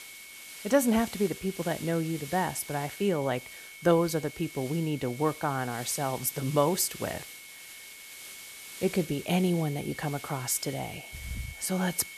It doesn't have to be the people that know you the best, but I feel like those are the people we need to work on ourselves the most with. It could be anyone that you come across today. So let's